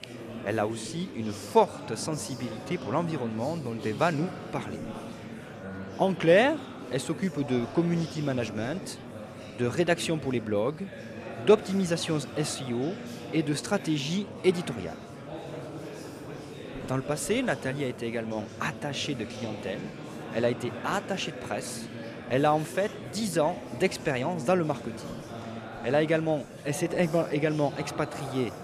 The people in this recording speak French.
Elle a aussi une forte sensibilité pour l'environnement dont elle va nous parler. En clair, elle s'occupe de community management, de rédaction pour les blogs, d'optimisation SEO et de stratégie éditoriale. Dans le passé, Nathalie a été également attachée de clientèle, elle a été attachée de presse, elle a en fait 10 ans d'expérience dans le marketing, elle, a également, elle s'est également expatriée